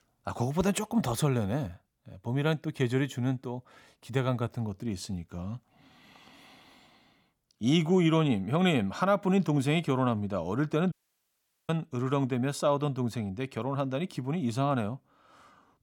아~ 그것보다는 조금 더 설레네 봄이란 또 계절이 주는 또 기대감 같은 것들이 있으니까 2915님 형님 하나뿐인 동생이 결혼합니다 어릴 때는 마주치면 으르렁대며 싸우던 동생인데 결혼한다니 기분이 이상하네요